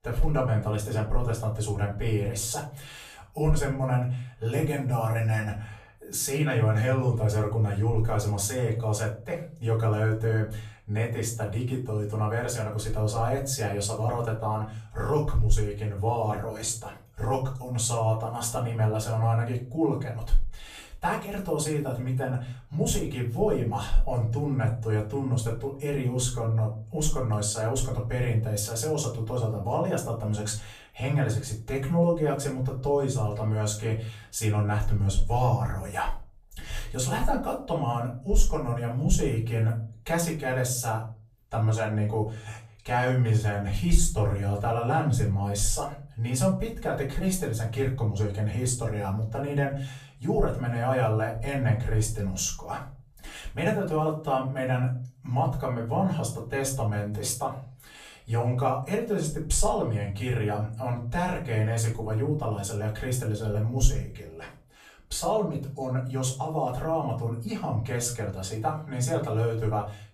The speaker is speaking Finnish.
fundamentalistisen protestanttisuuden piirissä. On semmoinen legendaarinen Seinäjoen helluntaiserkunnan julkaisema C-kasetti, joka löytyy netistä digitoituna versiona, kun sitä osaa etsiä, jossa varoitetaan rockmusiikin vaaroista. Rock on saatanasta nimellä se on ainakin kulkenut. Tämä kertoo siitä, että miten musiikin voima on tunnettu ja tunnustettu eri uskonno- uskonnoissa ja uskontoperinteissä. Se on osattu toisaalta valjastaa tämmöiseksi hengelliseksi teknologiaksi, mutta toisaalta myöskin siinä on nähty myös vaaroja. Jos lähdetään katsomaan uskonnon ja musiikin käsi kädessä tämmöisen niin kuin käymisen historiaa täällä länsimaissa, niin se on pitkälti kristillisen kirkkomusiikin historiaa, mutta niiden juuret menee ajalle ennen kristinuskoa. Meidän täytyy aloittaa meidän matkamme vanhasta testamentista, jonka erityisesti psalmien kirja on tärkein esikuva juutalaiselle ja kristilliselle musiikille. Psalmit on jos avaat Raamatun ihan keskeltä sitä, niin sieltä löytyvä